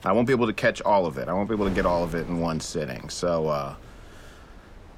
I won't be able to catch all of it. I won't be able to get all of it in one sitting. So uh,